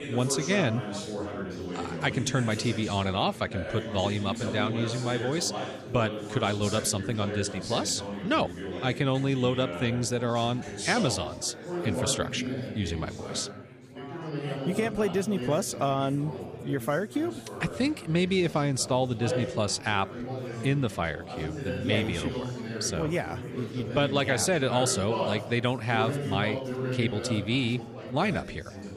once again I can turn my TV on and off. I can put volume up and down using my voice. But could I load up something on Disney Plus? No, I can only load up things that are on Amazon's infrastructure using my voice. You can't play Disney Plus on your Fire Cube. I think maybe if I install the Disney Plus app in the Fire Cube, then yeah, maybe it'll work. So well, yeah, but like I app. said, it also like they don't have my cable TV lineup here